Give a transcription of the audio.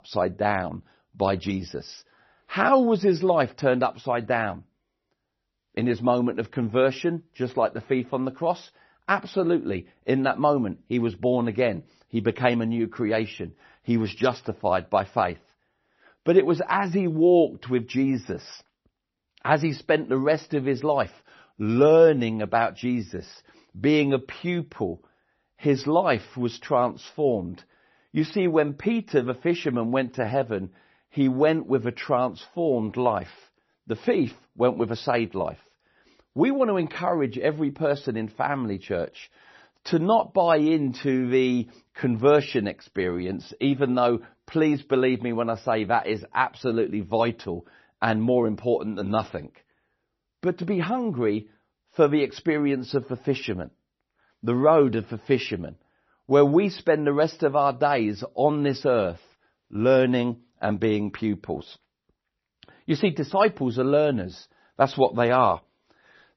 down by Jesus. How was his life turned upside down? In his moment of conversion, just like the thief on the cross? Absolutely. In that moment, he was born again, he became a new creation, he was justified by faith. But it was as he walked with Jesus, as he spent the rest of his life learning about Jesus, being a pupil, his life was transformed. You see, when Peter, the fisherman, went to heaven, he went with a transformed life. The thief went with a saved life. We want to encourage every person in family church to not buy into the conversion experience, even though please believe me when i say that is absolutely vital and more important than nothing. but to be hungry for the experience of the fishermen, the road of the fishermen, where we spend the rest of our days on this earth, learning and being pupils. you see, disciples are learners. that's what they are.